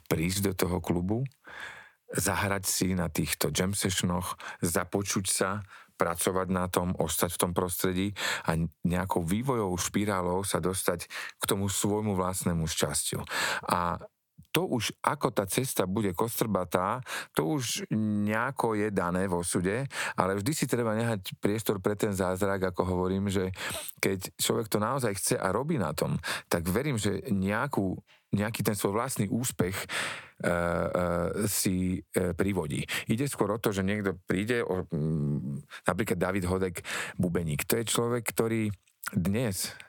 prísť do toho klubu, zahrať si na týchto jam sessionoch, započuť sa pracovať na tom, ostať v tom prostredí a nejakou vývojovou špirálou sa dostať k tomu svojmu vlastnému šťastiu. A to už, ako tá cesta bude kostrbatá, to už nejako je dané vo súde, ale vždy si treba nehať priestor pre ten zázrak, ako hovorím, že keď človek to naozaj chce a robí na tom, tak verím, že nejakú, nejaký ten svoj vlastný úspech e, e, si e, privodí. Ide skôr o to, že niekto príde o... Napríklad David Hodek Bubeník. To je človek, ktorý dnes